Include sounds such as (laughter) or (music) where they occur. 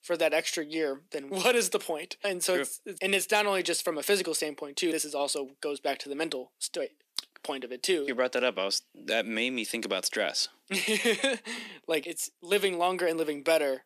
for that extra year, then what is the point? And so it's, it's, and it's not only just from a physical standpoint, too. This is also goes back to the mental state point of it too you brought that up i was that made me think about stress (laughs) like it's living longer and living better